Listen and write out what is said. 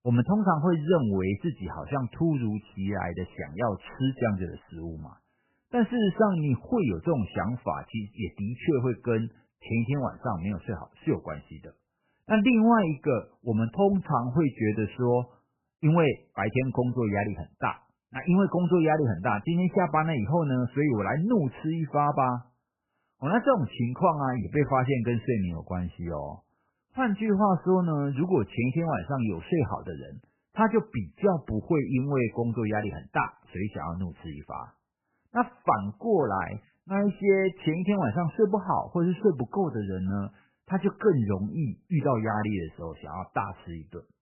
我们通常会认为自己好像突如其来的想要吃这样子的食物嘛，但事实上你会有这种想法，其实也的确会跟前一天晚上没有睡好是有关系的。那另外一个，我们通常会觉得说，因为白天工作压力很大，那因为工作压力很大，今天下班了以后呢，所以我来怒吃一发吧。哦，那这种情况啊，也被发现跟睡眠有关系哦。换句话说呢，如果前一天晚上有睡好的人，他就比较不会因为工作压力很大，所以想要怒吃一发。那反过来，那一些前一天晚上睡不好或者是睡不够的人呢，他就更容易遇到压力的时候想要大吃一顿